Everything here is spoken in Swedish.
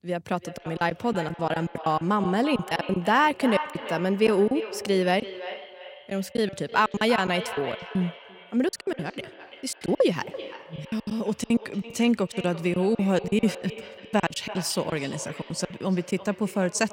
vi har pratat om i livepodden, att vara en bra mamma eller inte. Även där kunde jag ju titta, men WHO skriver, att de skriver typ, amma gärna i två år. Mm. Ja men då ska man göra det. Det står ju här. Mm. Ja och tänk, betänk också då att WHO har, det är ju Världshälsoorganisation. Så att om vi tittar på